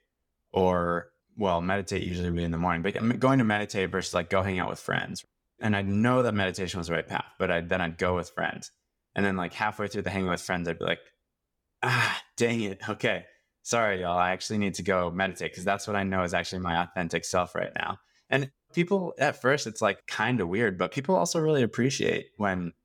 or well meditate usually would be in the morning but going to meditate versus like go hang out with friends and i'd know that meditation was the right path but I'd, then i'd go with friends and then like halfway through the hanging with friends i'd be like Ah, dang it. Okay. Sorry, y'all. I actually need to go meditate because that's what I know is actually my authentic self right now. And people at first it's like kind of weird, but people also really appreciate when,